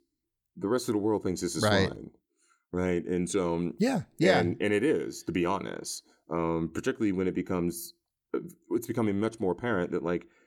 The rest of the world thinks this is right. fine, right? And so yeah, yeah, and, and it is to be honest. Um, particularly when it becomes it's becoming much more apparent that like